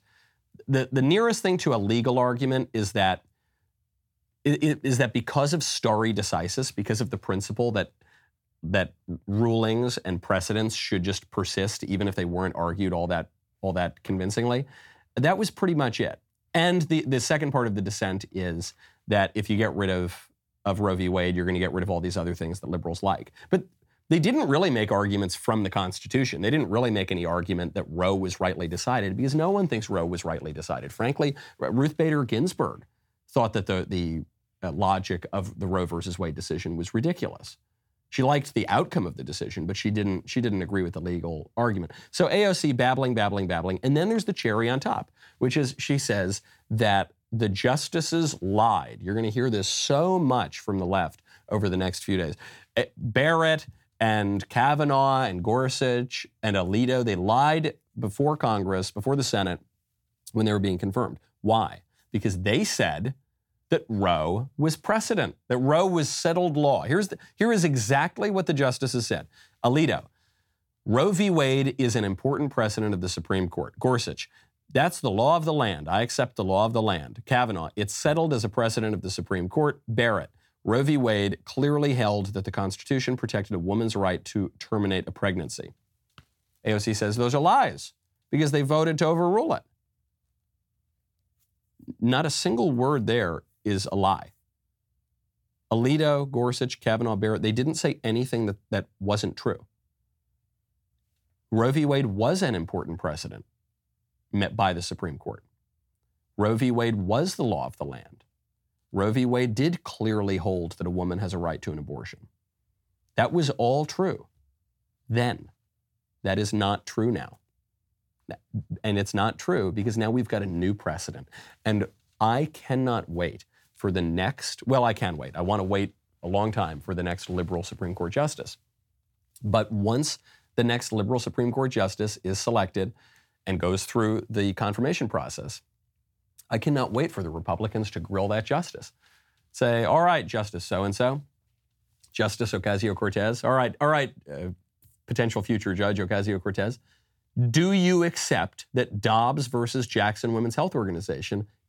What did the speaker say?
the the nearest thing to a legal argument is that, is that because of stare decisis, because of the principle that that rulings and precedents should just persist even if they weren't argued all that all that convincingly, that was pretty much it. And the the second part of the dissent is that if you get rid of of Roe v. Wade, you're going to get rid of all these other things that liberals like. But they didn't really make arguments from the Constitution. They didn't really make any argument that Roe was rightly decided because no one thinks Roe was rightly decided. Frankly, Ruth Bader Ginsburg thought that the, the logic of the Roe versus Wade decision was ridiculous. She liked the outcome of the decision, but she didn't she didn't agree with the legal argument. So AOC babbling, babbling, babbling, and then there's the cherry on top, which is she says that the justices lied. You're going to hear this so much from the left over the next few days. Barrett. And Kavanaugh and Gorsuch and Alito, they lied before Congress, before the Senate, when they were being confirmed. Why? Because they said that Roe was precedent, that Roe was settled law. Here's the, here is exactly what the justices said Alito, Roe v. Wade is an important precedent of the Supreme Court. Gorsuch, that's the law of the land. I accept the law of the land. Kavanaugh, it's settled as a precedent of the Supreme Court. Barrett. Roe v. Wade clearly held that the Constitution protected a woman's right to terminate a pregnancy. AOC says those are lies because they voted to overrule it. Not a single word there is a lie. Alito, Gorsuch, Kavanaugh, Barrett, they didn't say anything that, that wasn't true. Roe v. Wade was an important precedent met by the Supreme Court. Roe v. Wade was the law of the land. Roe v. Wade did clearly hold that a woman has a right to an abortion. That was all true then. That is not true now. And it's not true because now we've got a new precedent. And I cannot wait for the next, well, I can wait. I want to wait a long time for the next liberal Supreme Court justice. But once the next liberal Supreme Court justice is selected and goes through the confirmation process, I cannot wait for the Republicans to grill that justice. Say, all right, Justice so and so, Justice Ocasio Cortez, all right, all right, uh, potential future Judge Ocasio Cortez, do you accept that Dobbs versus Jackson Women's Health Organization